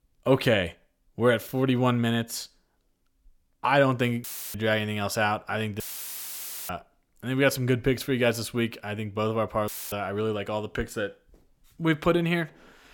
Okay, we're at 41 minutes. I don't think to drag anything else out. I think this uh, I think we got some good picks for you guys this week. I think both of our parlays, I really like all the picks that we've put in here.